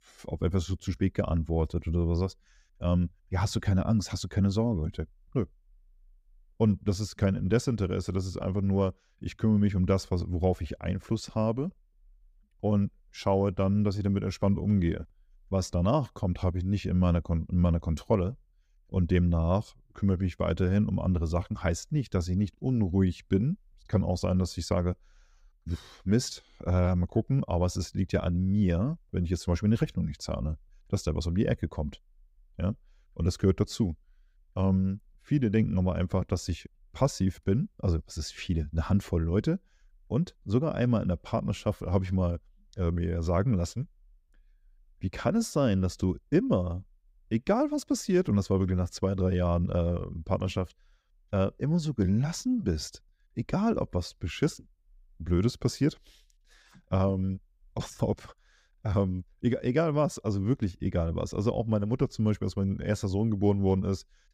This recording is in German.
auf etwas zu, zu spät geantwortet oder sowas, ähm, ja, hast du keine Angst, hast du keine Sorge heute? Nö. Und das ist kein Desinteresse, das ist einfach nur, ich kümmere mich um das, was, worauf ich Einfluss habe und schaue dann, dass ich damit entspannt umgehe. Was danach kommt, habe ich nicht in meiner Kon- meine Kontrolle. Und demnach kümmere ich mich weiterhin um andere Sachen. Heißt nicht, dass ich nicht unruhig bin. Es Kann auch sein, dass ich sage, pff, Mist, äh, mal gucken. Aber es ist, liegt ja an mir, wenn ich jetzt zum Beispiel eine Rechnung nicht zahle, dass da was um die Ecke kommt. Ja? Und das gehört dazu. Ähm, viele denken nochmal einfach, dass ich passiv bin. Also es ist viele, eine Handvoll Leute. Und sogar einmal in der Partnerschaft habe ich mal äh, mir sagen lassen, wie kann es sein, dass du immer... Egal was passiert, und das war wirklich nach zwei, drei Jahren äh, Partnerschaft, äh, immer so gelassen bist. Egal, ob was beschissen, Blödes passiert. Ähm, auch, ob, ähm, egal, egal was, also wirklich egal was. Also auch meine Mutter zum Beispiel, als mein erster Sohn geboren worden ist,